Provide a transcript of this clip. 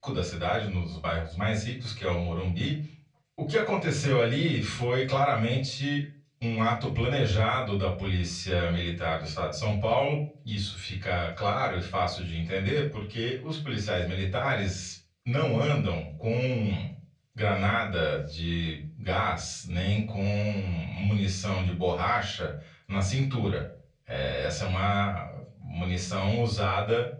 da cidade, um dos bairros mais ricos, que é o Morumbi. O que aconteceu ali foi claramente um ato planejado da Polícia Militar do Estado de São Paulo. Isso fica claro e fácil de entender, porque os policiais militares... Não andam com granada de gás nem com munição de borracha na cintura. É, essa é uma munição usada